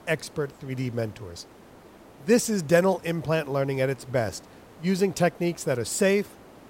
expert 3D mentors. This is dental implant learning at its best, using techniques that are safe,